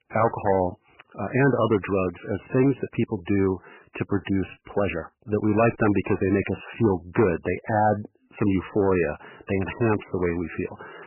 alcohol uh, and other drugs as things that people do to produce pleasure, that we like them because they make us feel good. They add some euphoria, they enhance the way we feel.